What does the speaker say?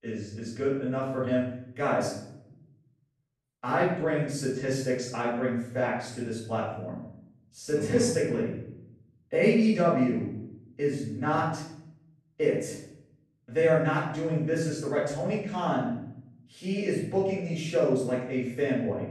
is is good enough for him, guys. I bring statistics, I bring facts to this platform. Statistically, mm-hmm. AEW is not it. They are not doing business the right Tony Khan, he is booking these shows like a fanboy.